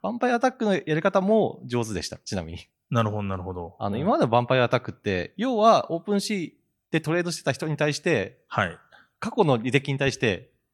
イアアタックのやり方も上手でした、ちなみに。なるほど、なるほど。あの、うん、今までのァンパイアアタックって、要はオープンシーでトレードしてた人に対して、はい。過去の履歴に対して